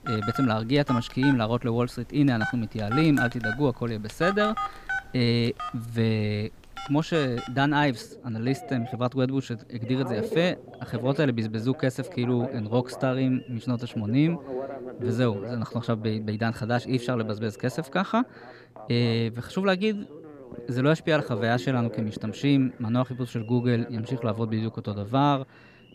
בעצם להרגיע את המשקיעים להראות לוול סטריט הנה אנחנו מתייעלים אל תדאגו הכל יהיה בסדר. וכמו שדן אייבס אנליסט מחברת וודוו הגדיר את זה יפה החברות האלה בזבזו כסף כאילו הן רוקסטארים משנות ה-80 וזהו זה אנחנו עכשיו בעידן חדש אי אפשר לבזבז כסף ככה. וחשוב להגיד זה לא ישפיע על החוויה שלנו כמשתמשים מנוע חיפוש של גוגל ימשיך לעבוד בדיוק אותו דבר.